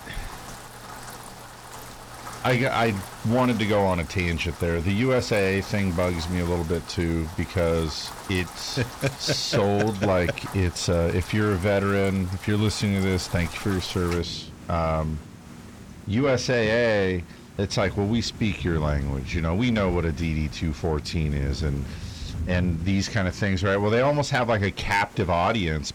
I I. Wanted to go on a tangent there. The USAA thing bugs me a little bit too because it's sold like it's. A, if you're a veteran, if you're listening to this, thank you for your service. Um, USAA, it's like well, we speak your language. You know, we know what a DD two fourteen is and and these kind of things, right? Well, they almost have like a captive audience